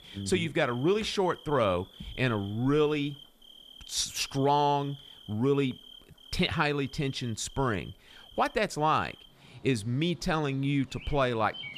mm-hmm. so you've got a really short throw and a really strong really t- highly tensioned spring what that's like is me telling you to play like